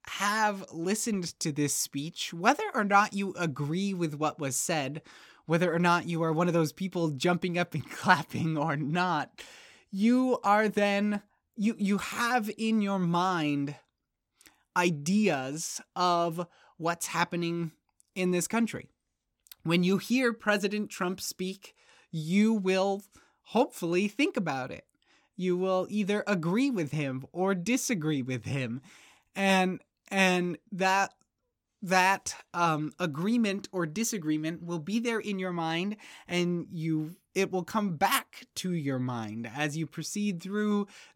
have listened to this speech whether or not you agree with what was said whether or not you are one of those people jumping up and clapping or not you are then you, you have in your mind ideas of what's happening in this country when you hear president trump speak you will hopefully think about it you will either agree with him or disagree with him and and that that um, agreement or disagreement will be there in your mind and you it will come back to your mind. As you proceed through